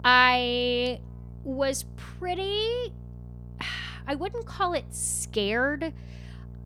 I was pretty I wouldn't call it scared.